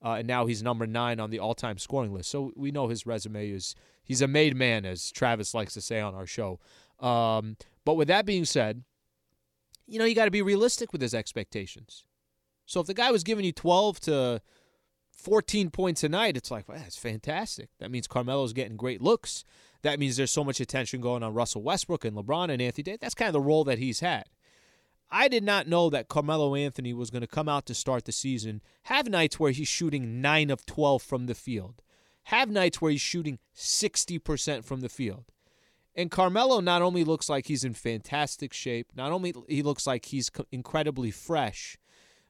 and now he's number nine on the all time scoring list. So we know his resume is he's a made man, as Travis likes to say on our show. Um, but with that being said, you know, you got to be realistic with his expectations. So, if the guy was giving you 12 to 14 points a night, it's like, well, that's fantastic. That means Carmelo's getting great looks. That means there's so much attention going on Russell Westbrook and LeBron and Anthony Day. That's kind of the role that he's had. I did not know that Carmelo Anthony was going to come out to start the season, have nights where he's shooting 9 of 12 from the field, have nights where he's shooting 60% from the field. And Carmelo not only looks like he's in fantastic shape, not only he looks like he's co- incredibly fresh.